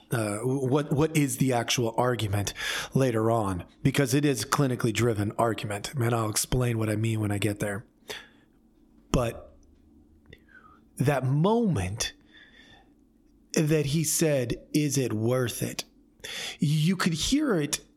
what is the actual argument later on? Because it is clinically driven argument, and I'll explain what I mean when I get there. But that moment that he said, is it worth it? You could hear it,